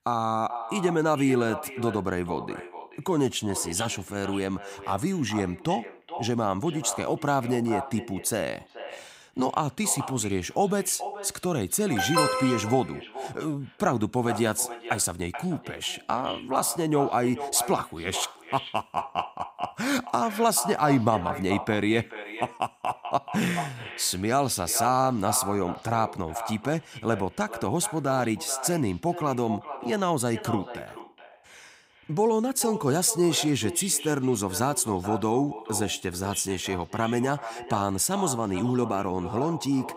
a ideme na výlet do dobrej vody. Konečne si zašoférujem a využijem to, že mám vodičské oprávnenie typu C. No a ty si pozrieš obec, z ktorej celý život piješ vodu. Pravdu povediac, aj sa v nej kúpeš a vlastne ňou aj splachuješ. A vlastne aj mama v nej perie. Smial sa sám na svojom trápnom vtipe, lebo takto hospodáriť s cenným pokladom je naozaj kruté. Bolo na celko jasnejšie, že cisternu so vzácnou vodou z ešte vzácnejšieho prameňa pán samozvaný uhľobarón Hlontík